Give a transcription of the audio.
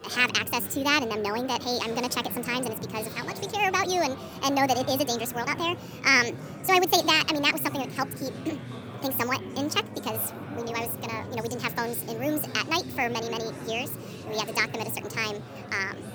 have access to that, and them knowing that, hey, I'm going to check it sometimes, and it's because of how much we care about you, and and know that it is a dangerous world out there. Um, so i would say that i mean that was something that helped keep things somewhat in check because we knew i was gonna you know we didn't have phones in rooms at night for many many years we had to dock them at a certain time um,